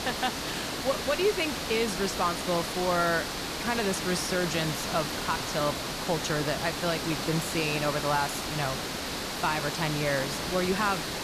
what, what do you think is responsible for kind of this resurgence of cocktail culture that I feel like we've been seeing over the last you know five or 10 years where you have